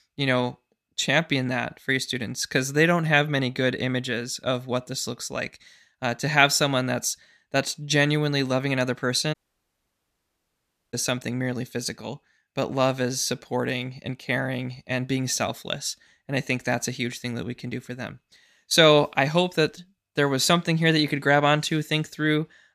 you know, champion that for your students because they don't have many good images of what this looks like uh, to have someone that's that's genuinely loving another person as something merely physical, but love is supporting and caring and being selfless. And I think that's a huge thing that we can do for them. So I hope that. There was something here that you could grab onto, think through,